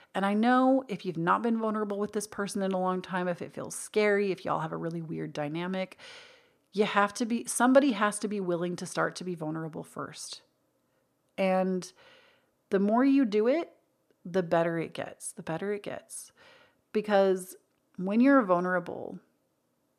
And I know if you've not been vulnerable with this person in a long time, if it feels scary, if y'all have a really weird dynamic, you have to be, somebody has to be willing to start to be vulnerable first. And the more you do it, the better it gets, the better it gets. Because when you're vulnerable